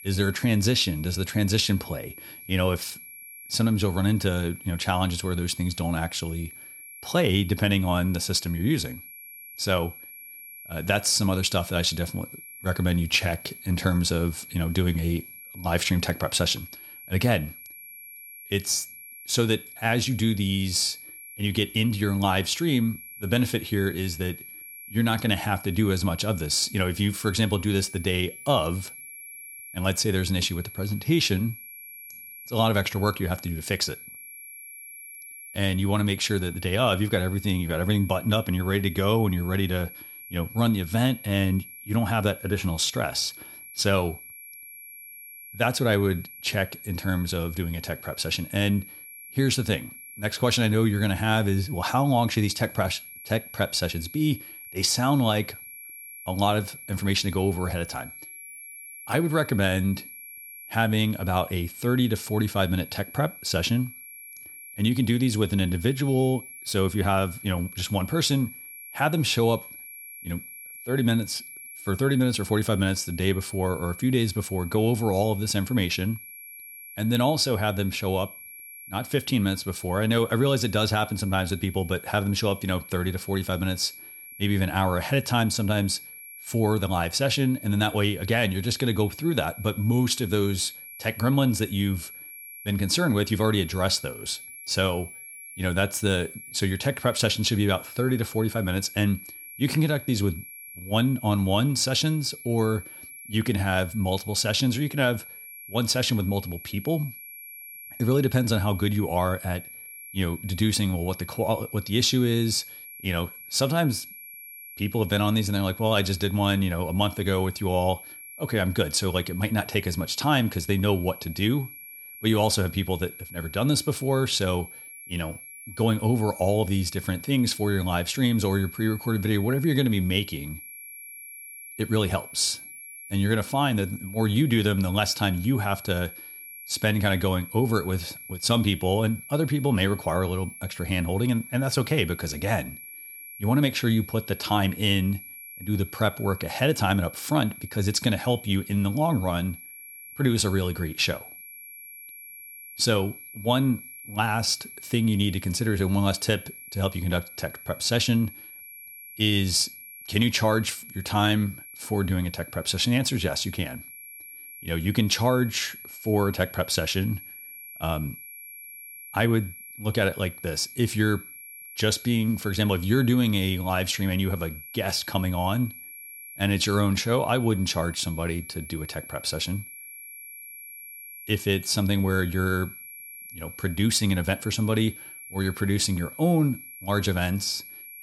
Is there a transition? Does the transition play? You know, if sometimes you'll run into, you know, challenges where those things don't actually play depending on the system you're using. So uh, that's some other stuff that I should definitely recommend you check in terms of, you know, doing a live stream tech prep session. And again, it's so that as you do these and you get into your live stream, the benefit here is that you're not going to have to do as much of this you know if you for example do this the day of and let's say there's an issue with the presentation it's a lot of extra work you have to do to fix it and you want to make sure that the day of you've got everything you've got everything buttoned up and you're ready to go and you're ready to you know run the event and you don't have that additional stress so that's what i would check in terms of doing a tech prep session and here's the thing next question i know you're going to have is well how long should these tech pres- tech prep sessions be they sound like a lot of information to go over ahead of time. I would recommend having about a 30 to 45 minute tech prep session. And you can do these with an individual, so if you have, you know, just one person, have them show up, you know, 30 minutes for 30 minutes or 45 minutes the day before or a few days before go over all of this information and then also have them show up not 15 minutes before. I know I realize it does happen sometimes with people, but have them show up, you know, 30 to 45 minutes maybe even an hour ahead of time sometimes for the live session and then that way again you're just going to go through that but most of those tech gremlins that you've been concerned with you've already addressed those so you know that's the so your tech prep session should be about 30 to 45 minutes and you can conduct these with one-on-one sessions or you can have multiple sessions or you can have one session with multiple people it really depends on how good you are at you know deducing well what the quali- what the issue is you know sometimes People have been on these and they're like, well, I just did one, you know, a month ago with you all. Okay, I'm good. So like it might not take as much time because they know what to do. But you also have people that have never done this before. So, you know, going over all of these different things for your live streams or your pre-recorded video, whatever you're gonna be making, it really helps. And you're gonna find that the more you do them, the less time you have to spend kind of going over it with with some people. And other people may require a little extra hand holding. And, and that's okay because again. You want to make sure you put the time in and do the prep work ahead of time and up front because it's going to help you in the long run produce a really great show. So, one last thing you need to consider is one last tip to help you conduct a tech prep session is: can you charge your time for doing a tech prep session? The answer is yes, you can. You know, you can charge for a tech prep session. Um, I would look at it like this: if you're just being for example if you're doing a live stream and you have a guest coming on and it's your own show i wouldn't charge somebody to do a tech prep session if it's something where you're you know producing an event for somebody or you're producing your own large events